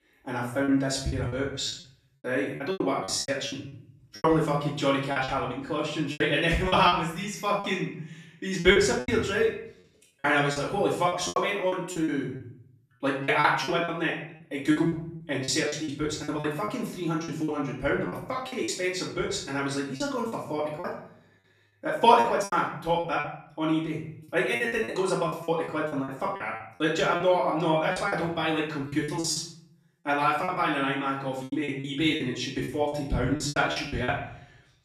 and I found this pair of boots. Right? I don't know what I was searching. Probably fucking Johnny Cash Halloween costumes, right? And then what happened was these fucking these boots appeared, right? And I was like, holy fuck. So I went on to like the actual internet at Google and searched these boots, and they were like fucking 300, 400 pounds. They were fucking expensive boots. And I was like, These are going for 40 quid. 40 quid's my top bit on eBay. Like anything that goes above 40 quid, I'm like, Fuck that. Like, I'm not, I'm not. That's why I don't buy like computers. And if I'm buying an iMac off eBay, then it should be 40 pounds. That should be it.